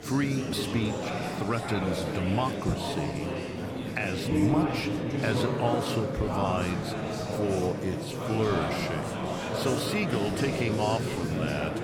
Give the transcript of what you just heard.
free speech threatens democracy. As much as it also provides for its flourishing. So, Siegel, taking off from that,